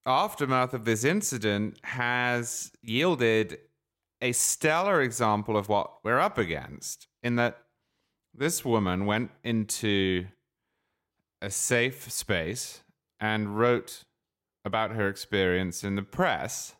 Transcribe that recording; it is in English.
aftermath of this incident has yielded a stellar example of what we're up against in that this woman went into. A safe space and wrote about her experience in the press,